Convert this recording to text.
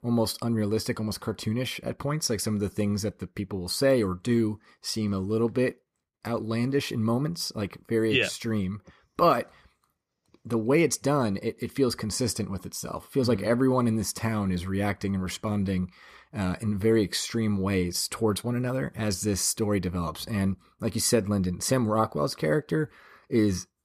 almost unrealistic, almost cartoonish at points. Like some of the things that the people will say or do seem a little bit outlandish in moments like very yeah. extreme but the way it's done it, it feels consistent with itself feels mm-hmm. like everyone in this town is reacting and responding uh, in very extreme ways towards one another as this story develops and like you said Lyndon Sam Rockwell's character is uh,